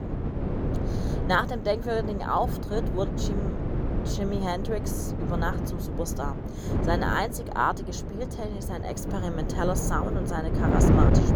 Nach dem denkwürdigen Auftritt wurde Jimi... Jimi Hendrix über Nacht zum Superstar. Seine einzigartige Spieltechnik, sein experimenteller Sound und seine charismatische